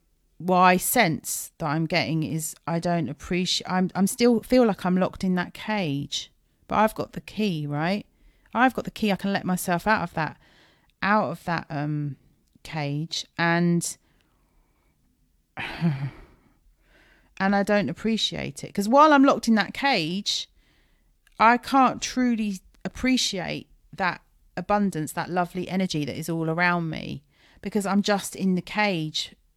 why sense that i'm getting is i don't appreciate i'm i'm still feel like i'm locked in that cage but i've got the key right i've got the key i can let myself out of that out of that um cage and and i don't appreciate it because while i'm locked in that cage i can't truly appreciate that abundance that lovely energy that is all around me because i'm just in the cage